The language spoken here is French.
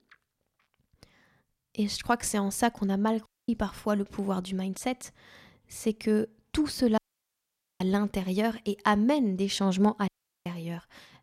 Et je crois que c'est en ça qu'on a mal compris parfois le pouvoir du mindset, c'est que tout cela l'intérieur et amène des changements à l'extérieur.